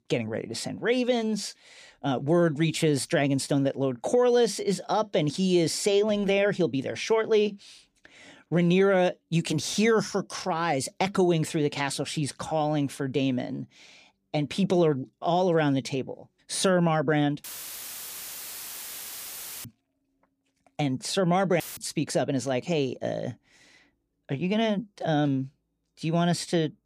getting ready to send ravens. Uh, word reaches Dragonstone that Lord corliss is up, and he is sailing there. He'll be there shortly ranira you can hear her cries echoing through the castle she's calling for damon and people are all around the table sir marbrand and sir marbrand speaks up and is like hey uh, are you gonna um, do you want us to